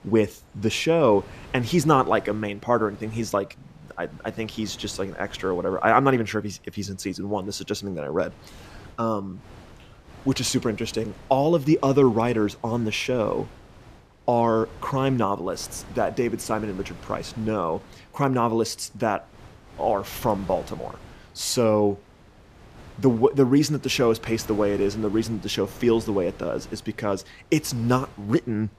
with the show, and he's not like a main part or anything. He's like, I, I think he's just like an extra or whatever. I, I'm not even sure if he's if he's in season one. This is just something that I read. Um, which is super interesting. All of the other writers on the show are crime novelists that David Simon and Richard Price know. Crime novelists that are from Baltimore. So, the the reason that the show is paced the way it is, and the reason that the show feels the way it does, is because it's not written